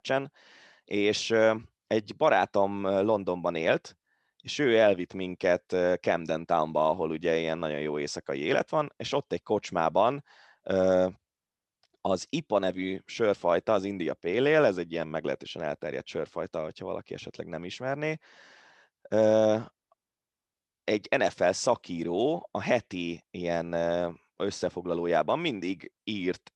és egy barátom Londonban élt, és ő elvitt minket Camden Townba, ahol ugye ilyen nagyon jó éjszakai élet van, és ott egy kocsmában az IPA nevű sörfajta, az India Pélél, ez egy ilyen meglehetősen elterjedt sörfajta, hogyha valaki esetleg nem ismerné, egy NFL szakíró a heti ilyen összefoglalójában mindig írt